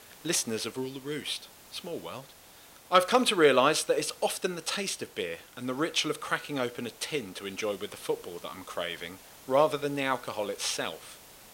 listeners of Rule the Roost. Small world. I've come to realise that it's often the taste of beer and the ritual of cracking open a tin to enjoy with the football that I'm craving, rather than the alcohol itself.